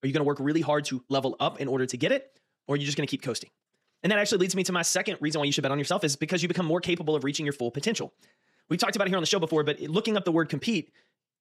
Are you going to work really hard to level up in order to get it, or are you just going to keep coasting? And that actually leads me to my second reason why you should bet on yourself is because you become more capable of reaching your full potential. We've talked about it here on the show before, but looking up the word compete,